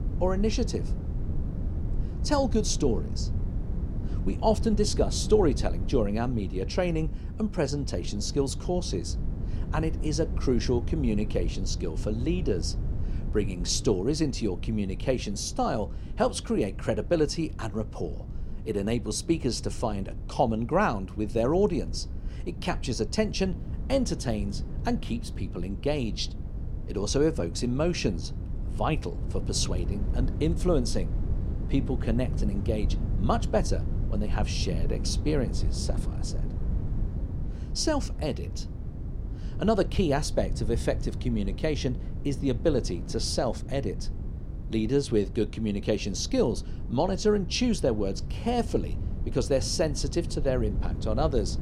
or initiative. Tell good stories. We often discuss storytelling during our media training and presentation skills courses, and it is a crucial communication skill for leaders. Bringing stories into your communication style helps create credibility and rapport. It enables speakers to find a common ground with their audience. It captures attention, entertains, and keeps people engaged. It also evokes emotions, vital for persuading and influencing. People connect and engage much better when they have shared experiences sapphire said self-edit another key aspect of effective communication is the ability to self-edit leaders with good communication skills monitor and choose their words carefully because they're sensitive to their impact on others